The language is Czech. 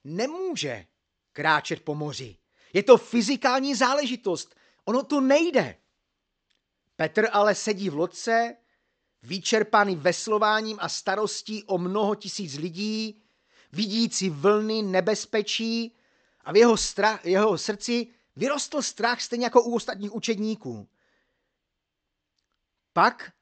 nemůže kráčet po moři. Je to fyzikální záležitost. Ono to nejde. Petr ale sedí v loce, vyčerpaný veslováním a starostí o mnoho tisíc lidí, vidící vlny nebezpečí, a v jeho, strach, v jeho srdci vyrostl strach stejně jako u ostatních učedníků. Pak